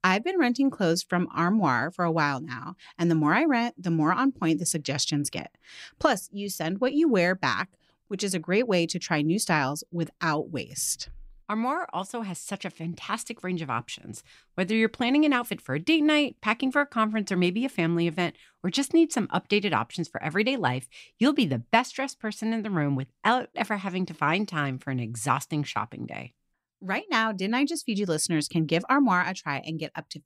I've been renting clothes from Armoire for a while now, and the more I rent, the more on point the suggestions get. Plus, you send what you wear back, which is a great way to try new styles without waste. Armoire also has such a fantastic range of options. Whether you're planning an outfit for a date night, packing for a conference, or maybe a family event, or just need some updated options for everyday life, you'll be the best dressed person in the room without ever having to find time for an exhausting shopping day. Right now, Didn't I Just Fiji listeners can give Armoire a try and get up to